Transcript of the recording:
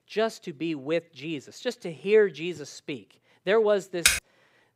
just to be with Jesus, just to hear Jesus speak. There was this,